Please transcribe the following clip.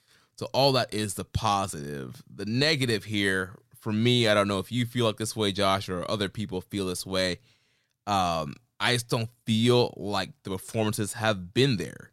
So all that is the positive. The negative here for me, I don't know if you feel like this way, Josh, or other people feel this way. Um, I just don't feel like the performances have been there.